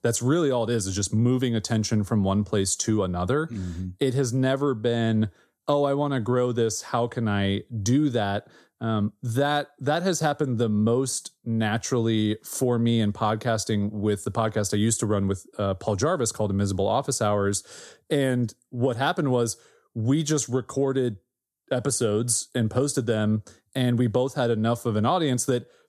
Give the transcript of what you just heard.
that's really all it is, is just moving attention from one place to another. Mm-hmm. It has never been, Oh, I want to grow this. How can I do that? Um, that, that has happened the most naturally for me in podcasting with the podcast I used to run with uh, Paul Jarvis called Invisible Office Hours. And what happened was, We just recorded episodes and posted them and we both had enough of an audience that